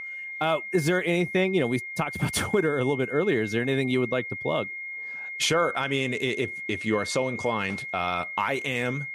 Uh, is there anything, you know, we talked about Twitter a little bit earlier. Is there anything you would like to plug? Sure. I mean, if if you are so inclined, uh, I am